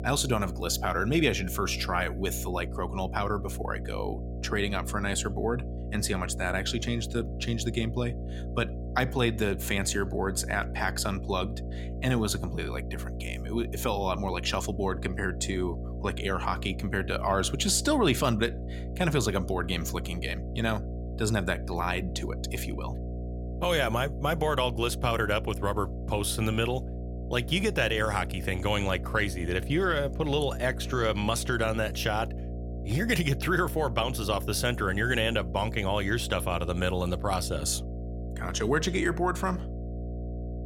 I also don't have gliss powder. And maybe I should first try it with the like crokinole powder before I go trading up for a nicer board and see how much that actually changed the change the gameplay. But I played the fancier boards at PAX Unplugged, and it was a completely like different game. It, w- it felt a lot more like shuffleboard compared to like air hockey compared to ours, which is still really fun, but it kind of feels like a board game flicking game, you know? Doesn't have that glide to it, if you will. Oh yeah, my my board all gliss powdered up with rubber posts in the middle. Like you get that air hockey thing going like crazy. That if you're uh, put a little extra mustard on that shot, you're going to get three or four bounces off the center, and you're going to end up bonking all your stuff out of the middle in the process. Gotcha. Where'd you get your board from?